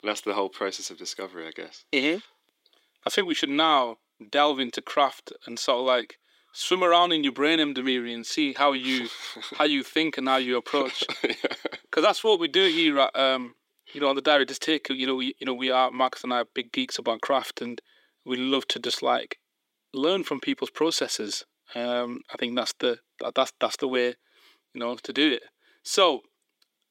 And that's the whole process of discovery, I guess. Mm-hmm. I think we should now delve into craft and sort of like swim around in your brain, and see how you how you think and how you approach. Because yeah. that's what we do here at um, you know on the Diary. Just take you know we, you know we are Marcus and I are big geeks about craft, and we love to just like learn from people's processes. Um, I think that's the that, that's that's the way you know to do it. So,